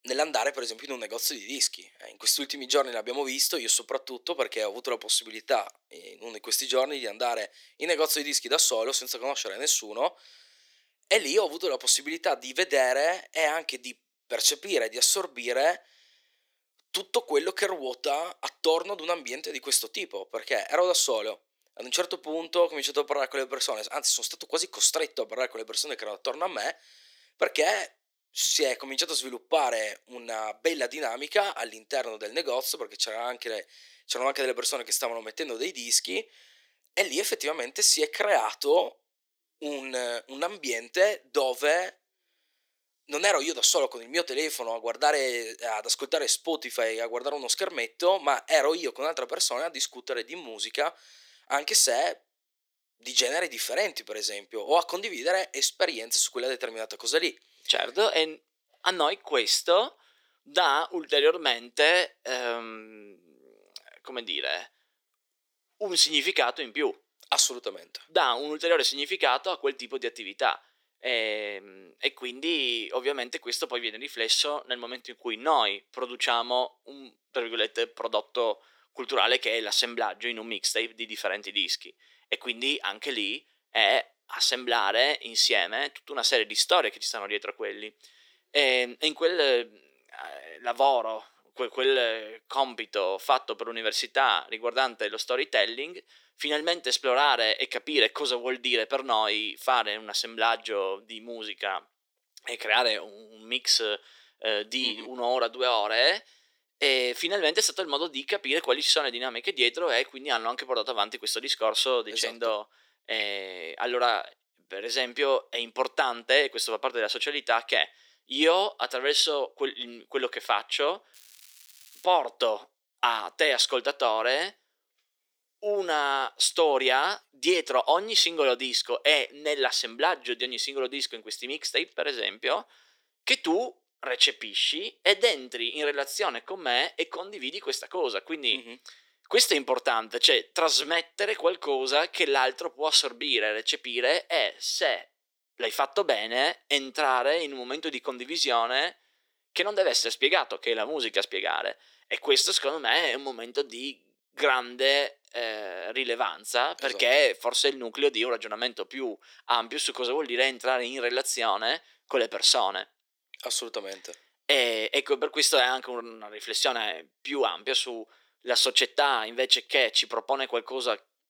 nell'andare per esempio in un negozio di dischi. In questi ultimi giorni l'abbiamo visto, io soprattutto perché ho avuto la possibilità in uno di questi giorni di andare in negozio di dischi da solo senza conoscere nessuno e lì ho avuto la possibilità di vedere e anche di percepire, di assorbire tutto quello che ruota attorno ad un ambiente di questo tipo, perché ero da solo ad un certo punto ho cominciato a parlare con le persone anzi sono stato quasi costretto a parlare con le persone che erano attorno a me perché si è cominciato a sviluppare una bella dinamica all'interno del negozio perché c'era anche le, c'erano anche delle persone che stavano mettendo dei dischi e lì effettivamente si è creato un, un ambiente dove non ero io da solo con il mio telefono a guardare ad ascoltare Spotify, a guardare uno schermetto ma ero io con un'altra persona a discutere di musica anche se di generi differenti, per esempio, o a condividere esperienze su quella determinata cosa lì. Certo, e a noi questo dà ulteriormente, ehm, come dire, un significato in più. Assolutamente. Dà un ulteriore significato a quel tipo di attività. E, e quindi, ovviamente, questo poi viene riflesso nel momento in cui noi produciamo un, per virgolette, prodotto culturale che è l'assemblaggio in un mixtape di differenti dischi e quindi anche lì è assemblare insieme tutta una serie di storie che ci stanno dietro a quelli e in quel eh, lavoro, quel, quel compito fatto per l'università riguardante lo storytelling, finalmente esplorare e capire cosa vuol dire per noi fare un assemblaggio di musica e creare un mix eh, di mm-hmm. un'ora, due ore. E finalmente è stato il modo di capire quali ci sono le dinamiche dietro, e quindi hanno anche portato avanti questo discorso dicendo: esatto. eh, Allora, per esempio, è importante, questo fa parte della socialità. Che io, attraverso que- quello che faccio, porto a te, ascoltatore, una storia dietro ogni singolo disco e nell'assemblaggio di ogni singolo disco in questi mixtape, per esempio. Che tu. Recepisci ed entri in relazione con me e condividi questa cosa. Quindi mm-hmm. questo è importante, cioè trasmettere qualcosa che l'altro può assorbire, recepire e se l'hai fatto bene entrare in un momento di condivisione che non deve essere spiegato, che è la musica a spiegare. E questo secondo me è un momento di grande eh, rilevanza esatto. perché forse è il nucleo di un ragionamento più ampio su cosa vuol dire entrare in relazione con le persone. Assolutamente. E, ecco per questo è anche una riflessione più ampia sulla società invece che ci propone qualcosa